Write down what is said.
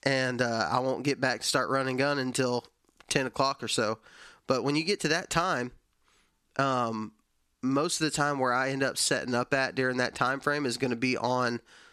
and uh, I won't get back to start running gun until 10 o'clock or so. But when you get to that time, um, most of the time where I end up setting up at during that time frame is going to be on